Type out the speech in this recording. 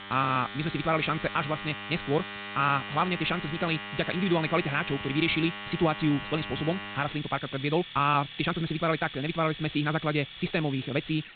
a my sme si vytvárali šance až vlastne neskôr, a hlavne tie šance vznikali vďaka individuálnej kvalite hráčov, ktorí vyriešili situáciu skvelým spôsobom. Haraslín to párkrát predviedol a tie šance sme si vytvárali tak, nevytvárali sme si ich na základe systémových vecí,